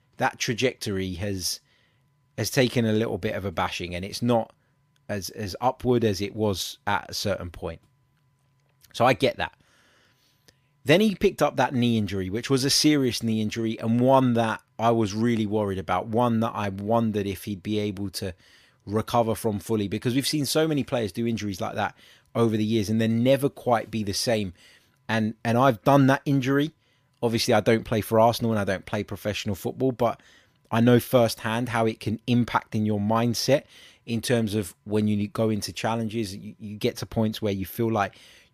that trajectory has has taken a little bit of a bashing and it's not as as upward as it was at a certain point so i get that then he picked up that knee injury which was a serious knee injury and one that i was really worried about one that i wondered if he'd be able to recover from fully because we've seen so many players do injuries like that over the years and they never quite be the same and and i've done that injury Obviously, I don't play for Arsenal and I don't play professional football, but I know firsthand how it can impact in your mindset in terms of when you go into challenges. You get to points where you feel like